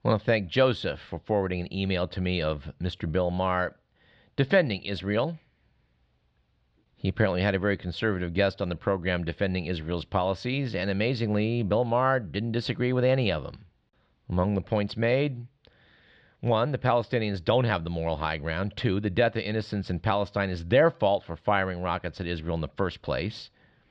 want to thank Joseph for forwarding an email to me of Mr. Bill Maher defending Israel. He apparently had a very conservative guest on the program defending Israel's policies, and amazingly, Bill Maher didn't disagree with any of them. Among the points made... One, the Palestinians don't have the moral high ground. Two, the death of innocents in Palestine is their fault for firing rockets at Israel in the first place.